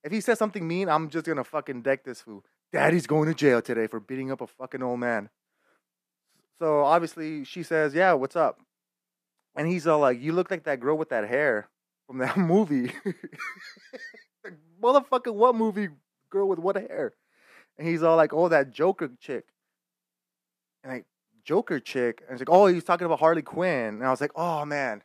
if he says something mean, I'm just gonna fucking deck this fool. Daddy's going to jail today for beating up a fucking old man. So obviously she says, "Yeah, what's up?" And he's all like, "You look like that girl with that hair from that movie." like, motherfucker, what movie? girl with what a hair and he's all like oh that joker chick and like joker chick and it's like oh he's talking about harley quinn and i was like oh man